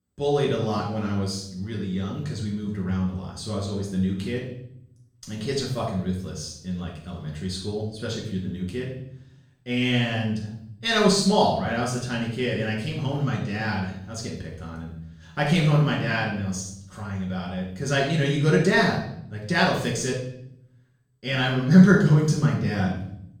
bullied a lot when i was really young because we moved around a lot so i was always the new kid and kids are fucking ruthless in like elementary school especially if you're the new kid and and i was small right i was a tiny kid and i came home to my dad i was getting picked on and i came home to my dad and i was crying about it because i you know you go to dad like dad'll fix it and i remember going to my dad